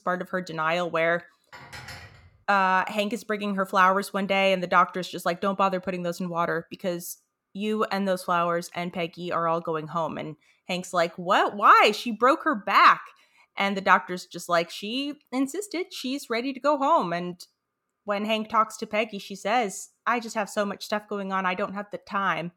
part of her denial where uh, Hank is bringing her flowers one day, and the doctor's just like, Don't bother putting those in water because you and those flowers and Peggy are all going home. And Hank's like, What? Why? She broke her back. And the doctor's just like, She insisted she's ready to go home. And when Hank talks to Peggy, she says, I just have so much stuff going on. I don't have the time.